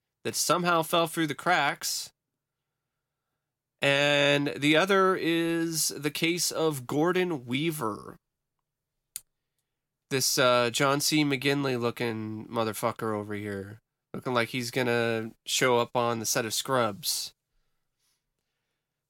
that somehow fell through the cracks, and the other is the case of Gordon Weaver. This uh, John C. McGinley-looking motherfucker over here, looking like he's gonna show up on the set of Scrubs.